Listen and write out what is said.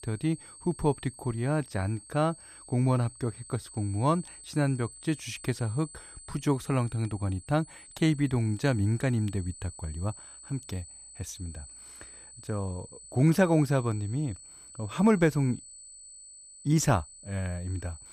후프업티 코리아, 잔카, 공무원 합격 해커스 공무원, 신한벽지, 주식회사 흑 푸족 설렁탕도가니탕 KB동자, 민간임대 위탁관리와 함께 했습니다. 저, 공사공사번님이 화물배송 이사입니다.